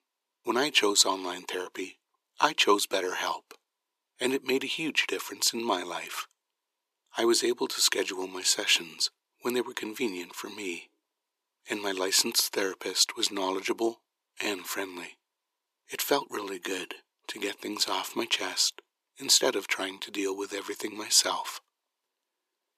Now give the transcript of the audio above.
When I chose online therapy, I chose BetterHelp, and it made a huge difference in my life. I was able to schedule my sessions when they were convenient for me, and my licensed therapist was knowledgeable and friendly. It felt really good to get things off my chest instead of trying to deal with everything myself